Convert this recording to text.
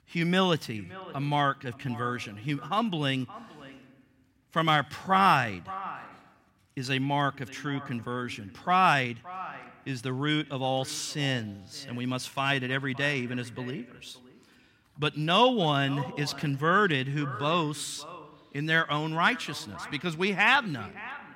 Humility, a mark of conversion. Humbling from our pride is a mark of true conversion. Pride is the root of all sins, and we must fight it every day, even as believers. But no one is converted who boasts. In their own righteousness, because we have none.